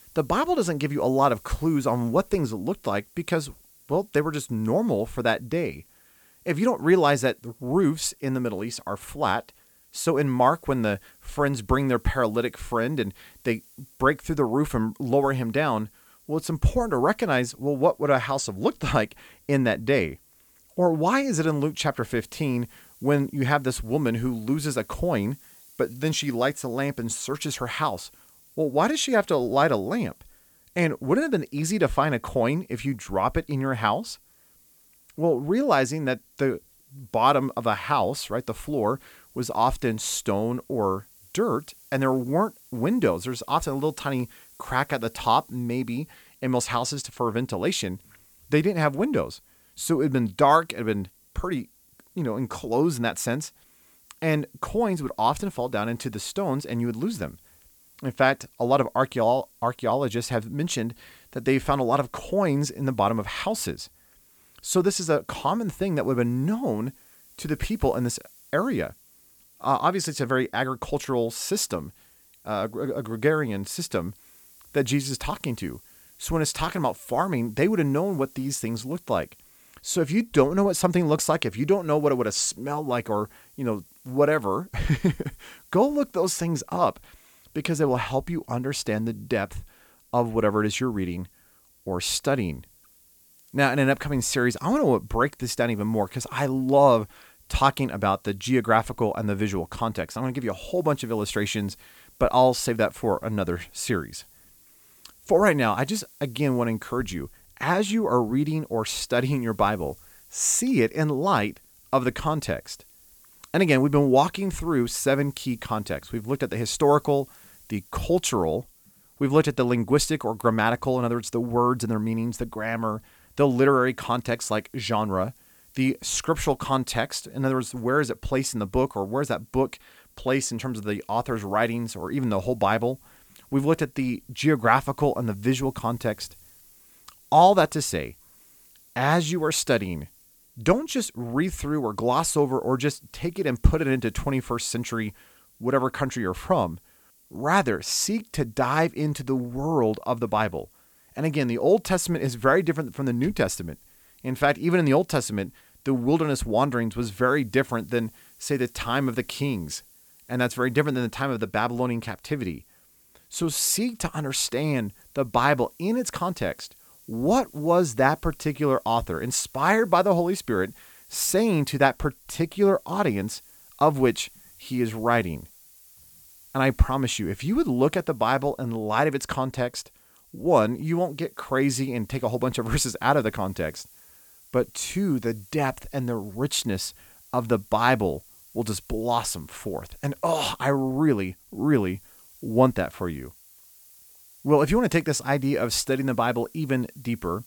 The Bible doesn't give you a lot of clues on what things looked like because well they were just normal for that day. If you don't realize that the roofs in the Middle East are flat, so in Mark when the friends bring their paralytic friend and they break through the roof and lower him down, well it's important to recognize well what would a house have looked like in that day. Or, why is it in Luke chapter 15 when you have this woman who loses a coin, but then she lights a lamp and searches her house? Well, why does she have to light a lamp? And wouldn't it have been easy to find a coin if you drop it in your house? Well, realizing that the bottom of a house, right, the floor was often stone or dirt, and there weren't windows, there's often a little tiny crack at the top, maybe in most houses for ventilation, they didn't have windows. So it'd been dark, it'd been pretty, you know, enclosed in that sense. And coins would often fall down into the stones and you would lose them. In fact, a lot of archaeologists have mentioned that they found a lot of coins in the bottom of houses. So this is a common thing that would have been known to the people in this area. Uh, obviously, it's a very agricultural system, uh, a Gregarian system that Jesus is talking to. So when it's talking about farming, they would have known what these things looked like so if you don't know what something looks like if you don't know what it would have smelled like or you know whatever go look those things up because it will help you understand the depth of whatever it is you're reading or studying now in an upcoming series i want to break this down even more because i love talking about the geographical and the visual context i'm going to give you a whole bunch of illustrations but i'll save that for another series for right now i just again want to encourage you as you are reading or studying your Bible, see it in light of the context. And again, we've been walking through seven key contexts. We've looked at the historical, the cultural, we've looked at the linguistic or grammatical, in other words, the words and their meanings, the grammar, the literary context, like genre, the scriptural context, in other words, where is it placed in the book or where is that book placed in terms of the author's writings or even the whole Bible? We've looked at the geographical and the visual context. All that to say, as you are studying, don't just read through or gloss over or just take it and put it into 21st century, whatever country you're from. Rather, seek to dive into the world of the Bible. And again, the Old Testament is very different from the New Testament. In fact, even in the Old Testament, the wilderness wanderings was very different than, say, the time of the kings. And that's very different than the time of the Babylonian captivity. So, seek to understand the Bible in its context what was that particular author inspired by the holy spirit saying to that particular audience of which he is writing and i promise you if you would look at the bible in the light of its context one you won't get crazy and take a whole bunch of verses out of the context but two the depth and the richness of the bible will just blossom forth and oh i really really want that for you well, if you want to take this idea of studying the Bible even deeper,